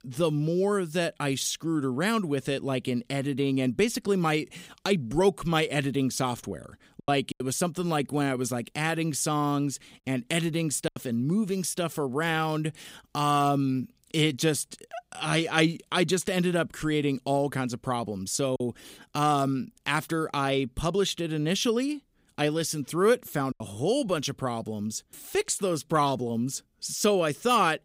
the more that I screwed around with it, like in editing, and basically my, I broke my editing software. Like it was something like when I was like adding songs and editing stuff and moving stuff around. Um, it just, I, I, I just ended up creating all kinds of problems. So um, after I published it initially. I listened through it, found a whole bunch of problems, fixed those problems, so I thought,